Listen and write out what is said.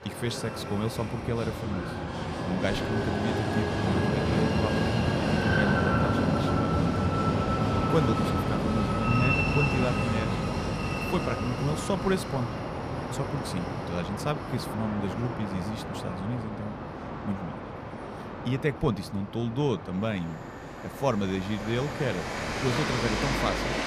e que fez sexo com ele só porque ele era famoso. Um gajo que nunca devia ter tido, pelo aspecto dele, provavelmente nunca devia ter tido gajas atrás a crescer, a durante a crescer. E quando ele começou a ficar famoso e com dinheiro, a quantidade de mulheres que foi para a cama com ele, só por esse ponto, uhum. só porque sim. E toda a gente sabe que esse fenómeno das groupies existe nos Estados Unidos, então, muito mais. E até que ponto? Isso não toldou também o, a forma de agir dele, que era, com as outras era tão fácil,